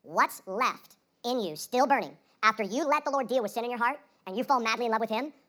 what's left in you still burning after you let the Lord deal with sin in your heart and you fall madly in love with Him,